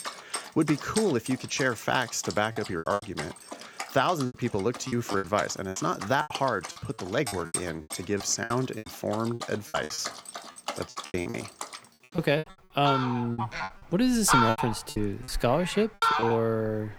Would be cool if you could share facts to back up your argument. Thousands of people look to you for advice, and it's not that hard to put the legwork in to give sound, informed advice. That's Jamie. Okay. Um, what is this in reference to? Scholarships, or